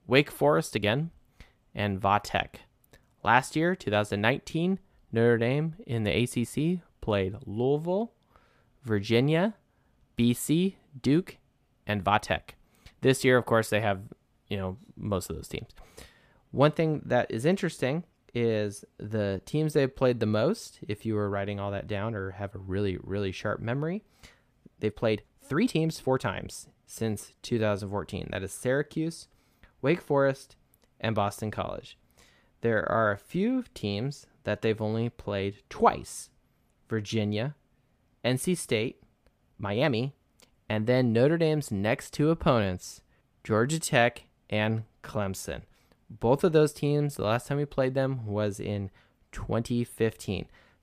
Wake Forest again and Vatech. Last year, 2019, Notre Dame in the ACC played Louisville, Virginia, BC, Duke and Vatech. This year, of course, they have, you know, most of those teams. One thing that is interesting is the teams they've played the most. If you were writing all that down or have a really really sharp memory, they've played 3 teams 4 times. Since 2014. That is Syracuse, Wake Forest, and Boston College. There are a few teams that they've only played twice Virginia, NC State, Miami, and then Notre Dame's next two opponents, Georgia Tech and Clemson. Both of those teams, the last time we played them was in 2015.